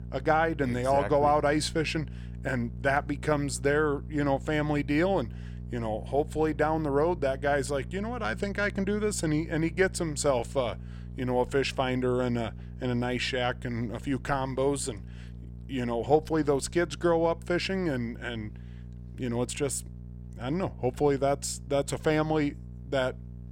a guide and exactly. they all go out ice fishing, and that becomes their you know family deal. And you know, hopefully down the road, that guy's like, you know what, I think I can do this, and he and he gets himself, uh, you know, a fish finder and a and a nice shack and a few combos, and you know, hopefully those kids grow up fishing, and and you know, it's just. I don't know. Hopefully, that's that's a family that